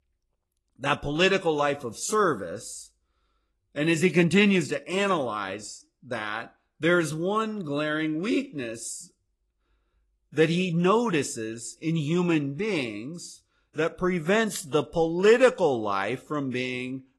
that political life of service, and as he continues to analyze that, there's one glaring weakness that he notices in human beings that prevents the political life from being